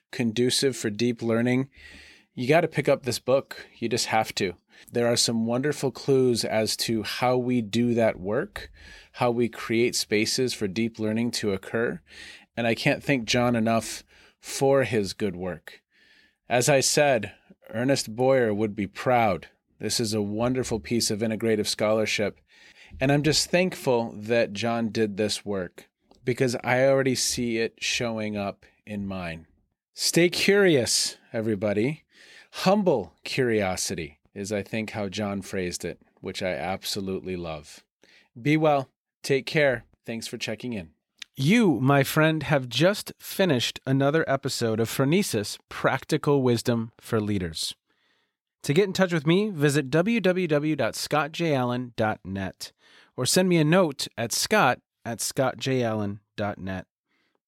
conducive for deep learning, You gotta pick up this book. You just have to. There are some wonderful clues as to how we do that work, how we create spaces for deep learning to occur. And I can't thank John enough for his good work. As I said, Ernest Boyer would be proud. This is a wonderful piece of integrative scholarship. And I'm just thankful that John did this work because I already see it showing up in mine. Stay curious, everybody humble curiosity is i think how john phrased it which i absolutely love be well take care thanks for checking in you my friend have just finished another episode of phronesis practical wisdom for leaders to get in touch with me visit www.scottjallen.net or send me a note at scott at scottjallen.net